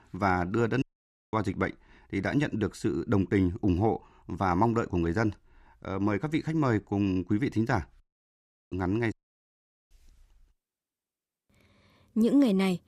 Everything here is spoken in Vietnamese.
và đưa đất qua dịch bệnh thì đã nhận được sự đồng tình ủng hộ và mong đợi của người dân mời các vị khách mời cùng quý vị thính giả ngắn ngay những ngày này,